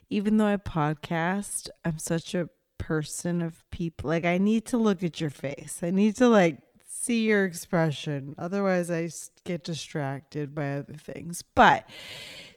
even though I podcast, I'm such a person of people. Like, I need to look at your face. I need to like see your expression. Otherwise, I get distracted by other things. But